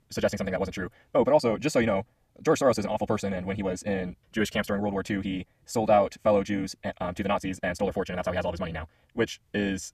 suggesting something that wasn't true. Oh, but also just so you know, George Soros is an awful person, and when he was in Jewish camps during World War Two, he sold out fellow Jews and, um, to the Nazis and stole their fortune, and that's how he has all of his money now. Which is